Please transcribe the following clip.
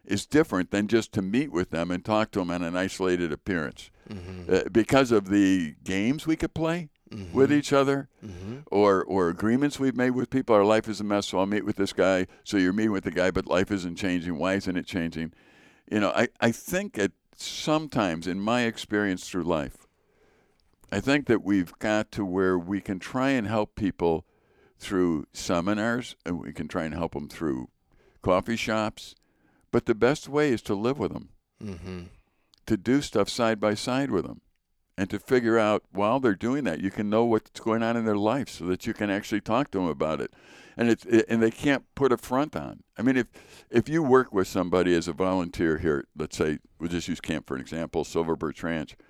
Is different than just to meet with them and talk to them on an isolated appearance mm-hmm. uh, because of the games we could play mm-hmm. with each other mm-hmm. or, or agreements we've made with people. Our life is a mess, so I'll meet with this guy, so you're meeting with the guy, but life isn't changing. Why isn't it changing? You know, I, I think at sometimes in my experience through life, I think that we've got to where we can try and help people through seminars and we can try and help them through coffee shops. But the best way is to live with them, mm-hmm. to do stuff side by side with them, and to figure out while they're doing that, you can know what's going on in their life so that you can actually talk to them about it. And it, it, and they can't put a front on. I mean, if if you work with somebody as a volunteer here, let's say, we'll just use camp for an example, Silver Birch Ranch,